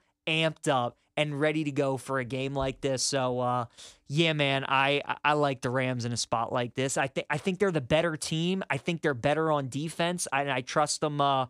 amped up. And ready to go for a game like this, so uh yeah, man, I I like the Rams in a spot like this. I think I think they're the better team. I think they're better on defense. and I, I trust them uh,